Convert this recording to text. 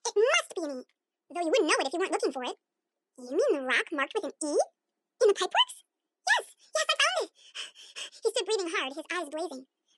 It must be an E. though you wouldn't know it if you weren't looking for it. You mean the rock marked with an E? In the pipeworks? Yes. Yes, I found it! he stood breathing hard, his eyes blazing.